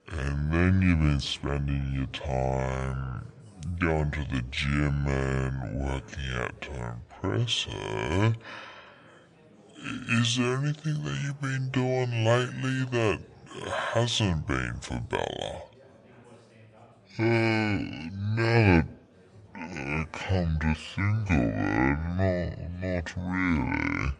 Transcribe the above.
And then you've been spending your time going to the gym and working out to impress her. Is there anything that you've been doing lately that hasn't been for Bella? Uh, now that I come to think of it, not, not really.